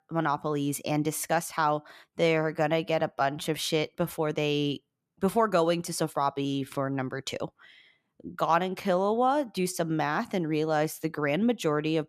monopolies and discuss how they're gonna get a bunch of shit before they before going to Sofrabi for number two. Gone and Killowa, do some math and realize the grand majority of